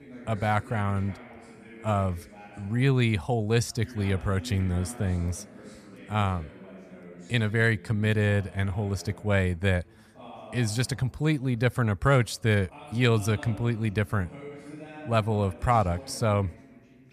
a background of really holistically approaching those things um, in a very committed and holistic way that is just a completely different approach that yields a completely different level of product. So,